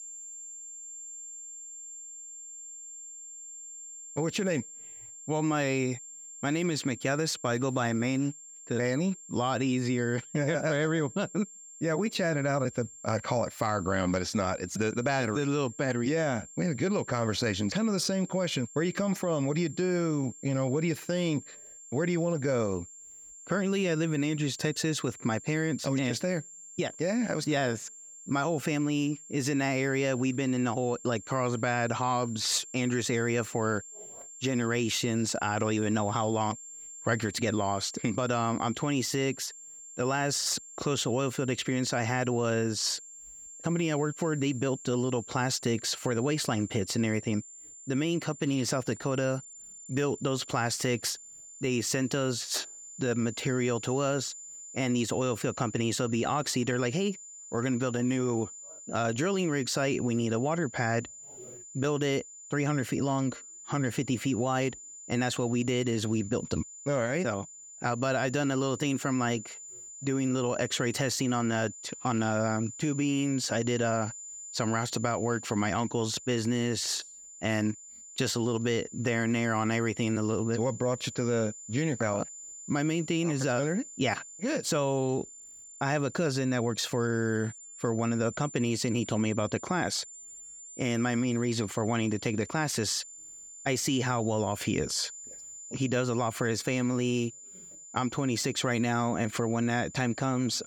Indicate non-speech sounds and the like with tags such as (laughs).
Well, what's your name? Well, my my name is Macias, but I go by Manny. Danny. a lot easier. Yeah, (laughs) everyone. Yeah, we chatted out at the. I call it fireground, but it's not. It's the, the battery. The little battery. Yeah, we had a good little conversation. It's kind of the same question: Where you come from? What do you do? You know, what do you think? Where do you want to go? Currently, I live in Andrews, Texas, with my parents. Oh, and you just there? Yeah, yeah, I was yes. Yeah, my whole family is in that area. We've been in the whole, like, Carlsbad, Hobbs, Andrews area for generations. I don't even know how long records get lost. (laughs) but um, I'm 26. The last close to oil field experience I had was the company I worked for. They built the little plastics for the waistline pits and everything. The main company in South Dakota built those plastics. They sent us the material to us and these oil field companies. So the oxy, they're like, hey we're going to build a new uh, drilling rig site we need a water pad build it 300 feet long 150 feet wide and that's what we did is we built them all right so uh, but i've done a little thing from like doing little x-ray testing on the on the um, tubings i did uh, some roustabout work for my uncle's business and just a little bit there and there on everything a little bit so what brought you to the junior college my main thing oh, is uh, yeah Good. so I have a cousin that works for for one of the companies, and he told me about the class. And my main reason for wanting to take the class is I see how well off he is. He does a lot for his family. I'm 26 right now. And for when that time comes,